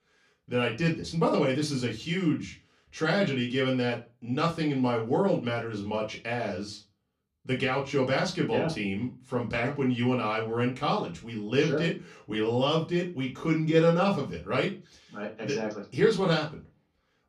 that I did this. And by the way, this is a huge tragedy, given that nothing in my world matters as much as the Gaucho basketball yeah. team from back yeah. when you and I were in college. We lived sure. it. We loved it. We couldn't get enough of it, right? Right, exactly. The, here's what happened.